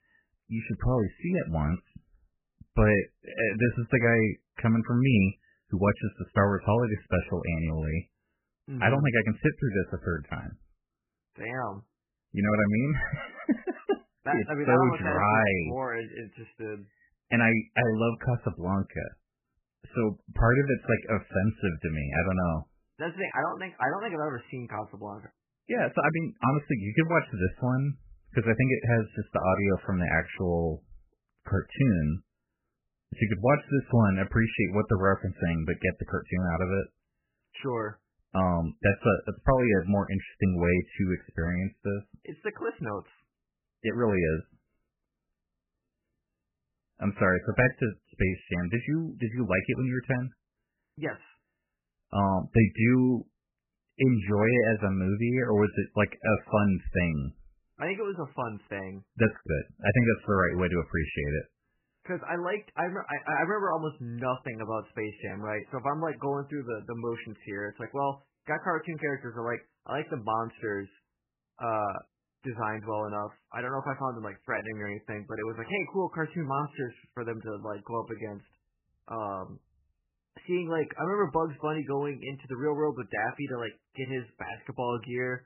You should probably see it once, but uh, this is the guy coming from me who watches the Star Wars Holiday Special annually. Mm-hmm. I don't think I can sit through this a third time. Damn, you know what I mean? that, it's I mean, that so dry. Has more in- interested, and I I love Casablanca, so part of it's like offensive to me. I don't know. That's the thing. I don't think I don't think I've ever seen Casablanca. Yeah, so I mean, honestly, you could watch this one. Because I think it has just the audio from the actual cartoon, so you could watch this one, appreciate what they're referencing, but get the cartoon out of it. Sure, um, that's a that's probably a more interesting way to experience this. It's the cliff notes. It really is. I'm sorry. So back to Space Jam. Did you did you like it when you were ten? Yes. Um, they do enjoy it as a movie, or was it like a fun thing? I think it was a fun thing. That's good. I think that's the right way to appreciate it. Because I liked, I, I I remember almost nothing about Space Jam, right? So if I'm like going through the the motions here, it's like, well, got cartoon characters. are like, I like the monsters, uh, designs well enough. I don't know if I found them like threatening or anything, but it was like, hey, cool cartoon monsters for them to like go up against. Um, seeing like I remember Bugs Bunny going into the real world with Daffy to like get his basketball gear